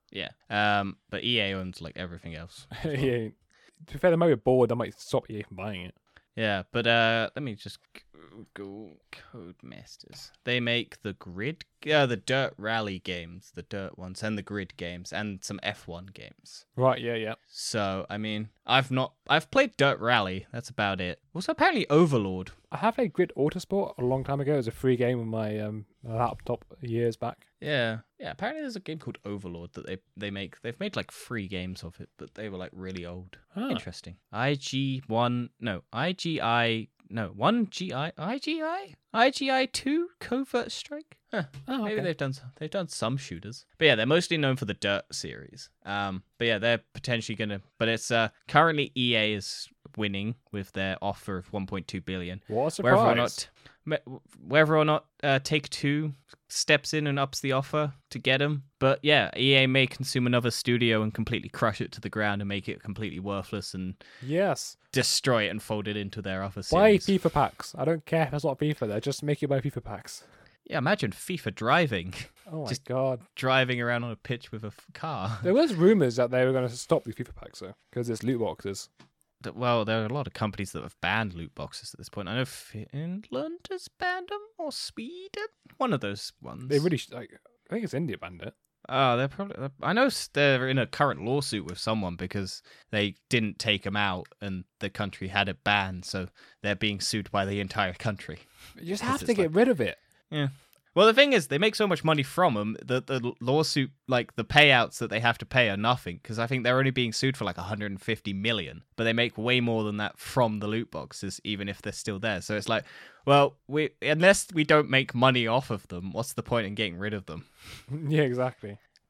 Yeah. Um, but EA owns, like, everything else. Yeah. To be fair, they might be bored, that might stop you from buying it. Yeah, but uh let me just go Codemasters. They make the grid g- uh, the dirt rally games, the dirt ones, and the grid games, and some F1 games. Right, yeah, yeah. So I mean I've not I've played Dirt Rally, that's about it. Also apparently Overlord. I have played Grid Autosport a long time ago. It was a free game on my um, laptop years back. Yeah, yeah. Apparently, there's a game called Overlord that they they make. They've made like free games of it, but they were like really old. Huh. Interesting. I G one no I G I no one G I G I I G I I G I two covert strike. Huh. Oh, okay. maybe they've done some. They've done some shooters, but yeah, they're mostly known for the Dirt series. Um, but yeah, they're potentially gonna. But it's uh currently EA is. Winning with their offer of 1.2 billion. What a surprise! Whether or not, whether or not, uh, take two steps in and ups the offer to get them. But yeah, EA may consume another studio and completely crush it to the ground and make it completely worthless and yes, destroy it and fold it into their office. Why FIFA packs? I don't care. if That's not FIFA. They just make it by FIFA packs. Yeah, imagine FIFA driving. Oh my just god, driving around on a pitch with a f- car. There was rumors that they were going to stop these FIFA packs though because it's loot boxes. Well, there are a lot of companies that have banned loot boxes at this point. I know Finland has banned them, or Sweden. One of those ones. They really should, like. I think it's India banned it. Ah, uh, they're probably. They're, I know they're in a current lawsuit with someone because they didn't take them out, and the country had it banned so they're being sued by the entire country. You just have to like, get rid of it. Yeah. Well the thing is they make so much money from them that the lawsuit like the payouts that they have to pay are nothing because i think they're only being sued for like 150 million but they make way more than that from the loot boxes even if they're still there so it's like well we unless we don't make money off of them what's the point in getting rid of them yeah exactly